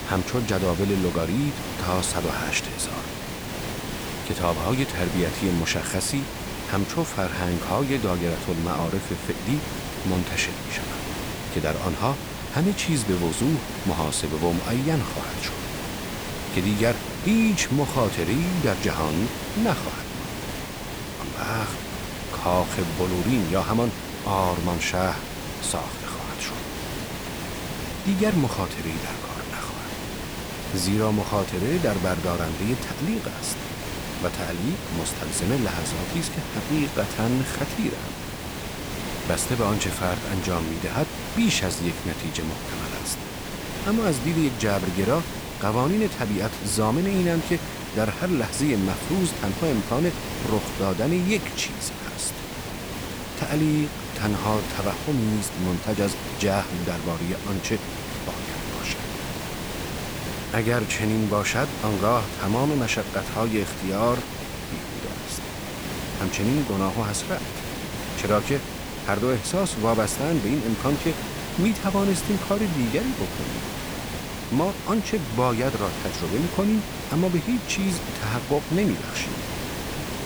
همچون جداول لگاریت تا 108 هزار. کتاب تربیتی مشخصی همچون فرهنگ های فعلی منتشر می شوند که در آنها همه چیز به وضوح محاسبه و معین خواهد شد که دیگر هیچ مخاطری در جهان نخواهد ماند آن وقت کاخ بلورین یا همان آرمان شهر ساخته خواهد شد دیگر مخاطری در کار نخواهد بود زیرا مخاطره در بردارنده تعلیق است و تعلیق مستلزم لحظاتی است که حقیقتا خطیرند بسته به آنچه فرد انجام می دهد بیش از یک نتیجه محتمل است. اما از دید یک جبرگرا قوانین طبیعت زامن اینن که در هر لحظه مفروض تنها امکان رخ دادن یک چیز هست. تعلیق تنها توهمی است منتج از جهل درباره آنچه باید باشد. اگر چنین باشد، آنگاه تمام مشقتهای اختیار بیهوده است. همچنین گناه و حسرت. چرا که هر دو احساس وابستن به این امکان که می توانستیم کار دیگری بکنیم. ما آنچه باید را تجربه می کنیم اما به هیچ چیز تحقق نمی بخشیم.